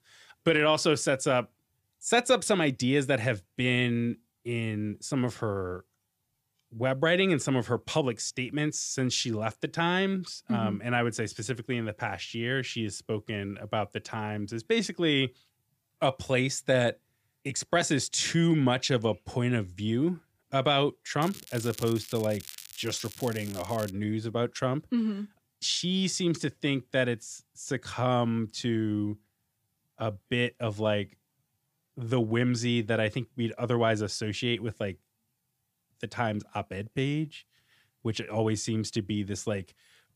But it also sets up, sets up some ideas that have been in some of her web writing and some of her public statements since she left the Times. Mm-hmm. Um, and I would say, specifically in the past year, she has spoken about the Times as basically a place that expresses too much of a point of view. About Trump, as opposed to like just reporting the hard news about Trump, mm-hmm. she seems to think that it's succumbed to a bit of like the whimsy that I think we'd otherwise associate with like the Times op-ed page, which always seems to be this like